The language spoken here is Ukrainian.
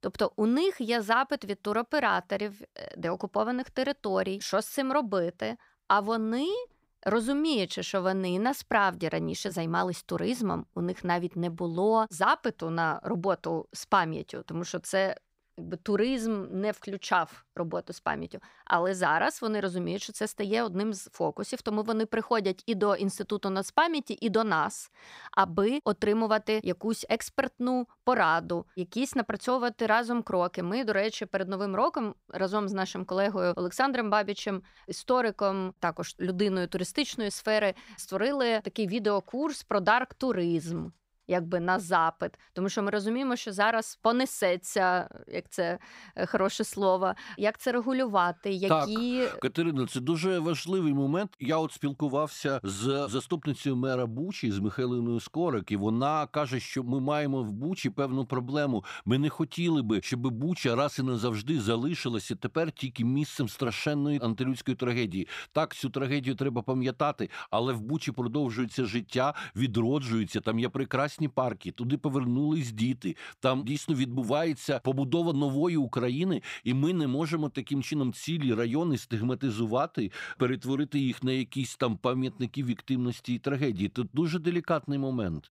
Тобто, у них є запит від туроператорів деокупованих територій, що з цим робити. А вони розуміючи, що вони насправді раніше займались туризмом, у них навіть не було запиту на роботу з пам'яттю, тому що це. Туризм не включав роботу з пам'яттю, але зараз вони розуміють, що це стає одним з фокусів. Тому вони приходять і до Інституту нацпам'яті, і до нас, аби отримувати якусь експертну пораду, якісь напрацьовувати разом кроки. Ми до речі, перед новим роком разом з нашим колегою Олександром Бабічем, істориком також людиною туристичної сфери створили такий відеокурс про дарк-туризм. Якби на запит, тому що ми розуміємо, що зараз понесеться, як це хороше слово. Як це регулювати? які... Так, Катерина, це дуже важливий момент. Я от спілкувався з заступницею мера Бучі з Михайлиною Скорик. і Вона каже, що ми маємо в Бучі певну проблему. Ми не хотіли би, щоб Буча раз і назавжди залишилася тепер тільки місцем страшенної антилюдської трагедії. Так цю трагедію треба пам'ятати, але в Бучі продовжується життя, відроджується. Там я прикрас парки туди повернулись діти. Там дійсно відбувається побудова нової України, і ми не можемо таким чином цілі райони стигматизувати, перетворити їх на якісь там пам'ятники віктивності і трагедії. Тут дуже делікатний момент.